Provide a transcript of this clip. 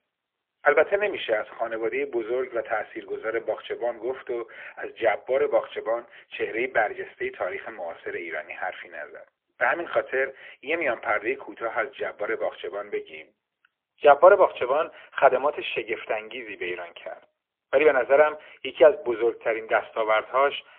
البته نمیشه از خانواده بزرگ و تاثیرگذار باغچبان گفت و از جبار باغچبان چهره برجسته تاریخ معاصر ایرانی حرفی نزد. به همین خاطر یه میان پرده کوتاه از جبار باخچبان بگیم. جبار باخچبان خدمات شگفتانگیزی به ایران کرد. ولی به نظرم یکی از بزرگترین دستاوردهاش